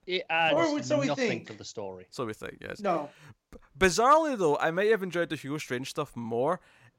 so we think of the story so we think yes no bizarrely though i might have enjoyed the hugo strange stuff more